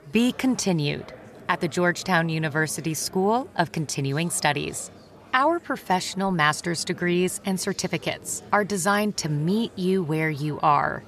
Be continued at the Georgetown University School of Continuing Studies. Our professional master's degrees and certificates are designed to meet you where you are